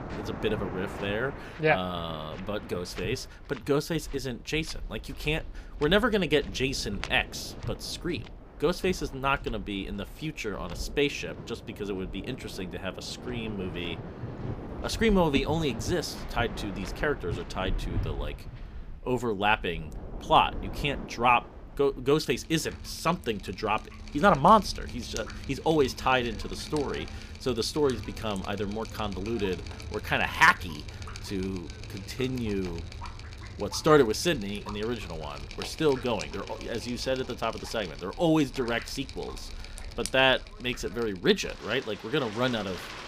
is a bit of a riff there. Yeah. Uh, but Ghostface, but Ghostface isn't Jason. Like you can't. We're never gonna get Jason X. But Scream Ghostface is not gonna be in the future on a spaceship just because it would be interesting to have a Scream movie. A Scream movie only exists tied to these characters or tied to the like overlapping. Plot. You can't drop go, Ghostface, isn't something to drop. He's not a monster. He's just, he's always tied into the story. So the stories become either more convoluted or kind of hacky to continue what started with Sydney in the original one. We're still going. They're, as you said at the top of the segment, they're always direct sequels, but that makes it very rigid, right? Like we're going to run out of